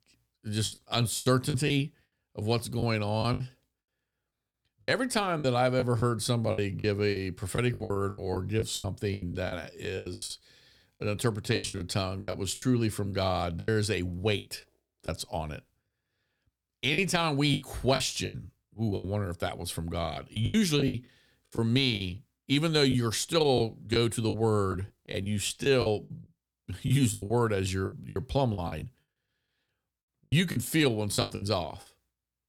just uncertainty of what's going on every time that I've ever heard somebody give a prophetic word or give something that is an interpretation of a tongue that was truly from God. There is a weight that's on it. Anytime we question, "Ooh, I wonder if that was from God." Usually, for me, even though you still go to the Word and you still use the Word as your your plumb line, you can feel when something's off.